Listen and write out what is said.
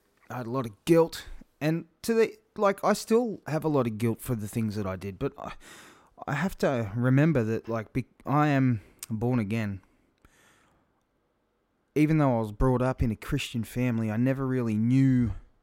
I had a lot of guilt and to the like I still have a lot of guilt for the things that I did but I I have to remember that like be, I am born again. Even though I was brought up in a Christian family, I never really knew